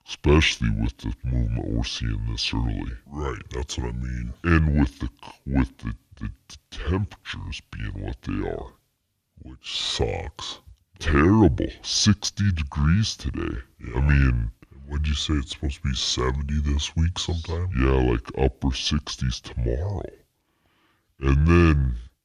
Especially with the movement we're seeing this early. Right. That's what I mean. And with the with the, the temperatures being what they are, which sucks. Terrible. Right. Sixty degrees today. Yeah. I mean, what do you say? It's supposed to be seventy this week sometime. Yeah, like upper sixties tomorrow. And then